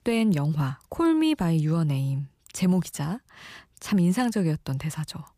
영화 콜미 바이 유어네임 제목이자 참 인상적이었던 대사죠.